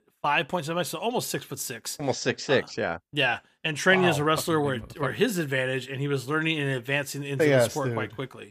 five points. So almost six foot six. Almost six six, uh, yeah. Yeah. And training wow. as a wrestler were, were his advantage, and he was learning and advancing into oh, the yes, sport dude. quite quickly.